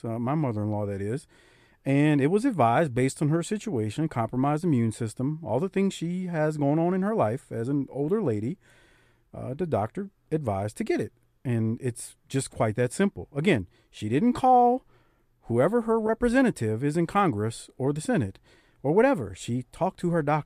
uh, my mother in law, that is, and it was advised based on her situation, compromised immune system, all the things she has going on in her life as an older lady. Uh, the doctor advised to get it. And it's just quite that simple. Again, she didn't call whoever her representative is in Congress or the Senate or whatever. She talked to her